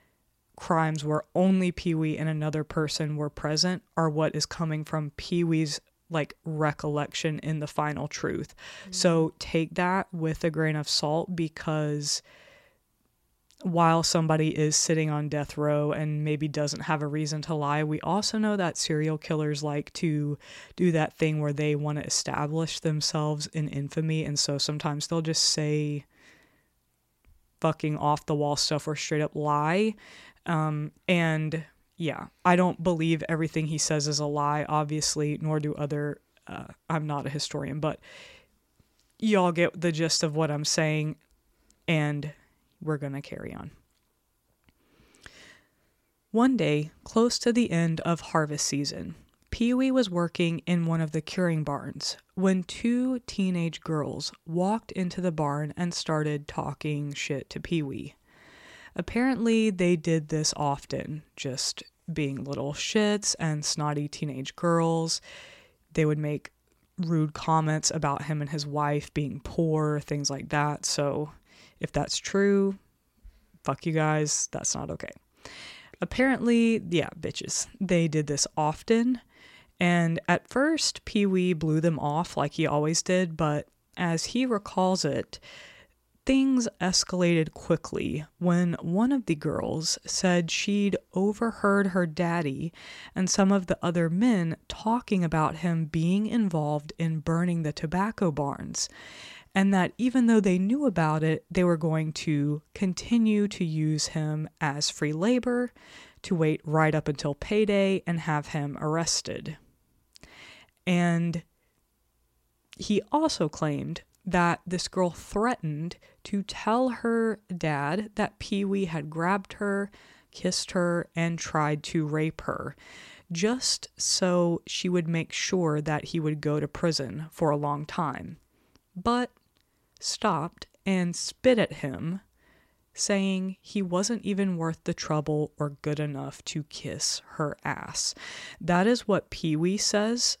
Crimes where only Pee Wee and another person were present are what is coming from Pee Wee's like recollection in the final truth. Mm -hmm. So take that with a grain of salt because while somebody is sitting on death row and maybe doesn't have a reason to lie, we also know that serial killers like to do that thing where they want to establish themselves in infamy. And so sometimes they'll just say fucking off the wall stuff or straight up lie um and yeah i don't believe everything he says is a lie obviously nor do other uh, i'm not a historian but y'all get the gist of what i'm saying and we're gonna carry on one day close to the end of harvest season pee wee was working in one of the curing barns when two teenage girls walked into the barn and started talking shit to pee wee Apparently, they did this often, just being little shits and snotty teenage girls. They would make rude comments about him and his wife being poor, things like that. So, if that's true, fuck you guys, that's not okay. Apparently, yeah, bitches, they did this often. And at first, Pee Wee blew them off like he always did, but as he recalls it, Things escalated quickly when one of the girls said she'd overheard her daddy and some of the other men talking about him being involved in burning the tobacco barns, and that even though they knew about it, they were going to continue to use him as free labor, to wait right up until payday and have him arrested. And he also claimed. That this girl threatened to tell her dad that Pee Wee had grabbed her, kissed her, and tried to rape her, just so she would make sure that he would go to prison for a long time, but stopped and spit at him, saying he wasn't even worth the trouble or good enough to kiss her ass. That is what Pee Wee says